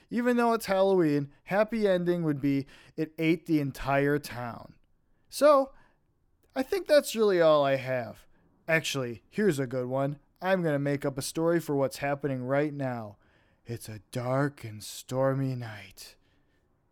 even though it's Halloween, happy ending would be it ate the entire town. So I think that's really all I have. Actually, here's a good one. I'm going to make up a story for what's happening right now. It's a dark and stormy night.